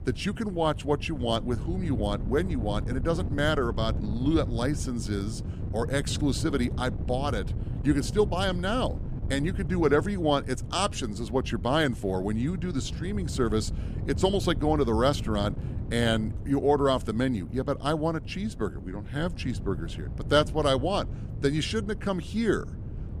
that you can watch what you want with whom you want when you want and it doesn't matter about licenses or exclusivity i bought it you can still buy them now and you can do whatever you want it's options is what you're buying for when you do the streaming service it's almost like going to the restaurant and you order off the menu yeah but i want a cheeseburger we don't have cheeseburgers here but that's what i want then you shouldn't have come here